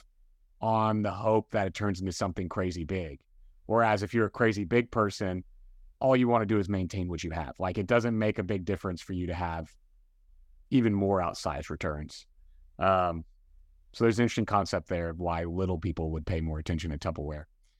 on the hope that it turns into something crazy big. Whereas if you're a crazy big person all you want to do is maintain what you have. Like, it doesn't make a big difference for you to have even more outsized returns. Um, so there's an interesting concept there of why little people would pay more attention to Tupperware.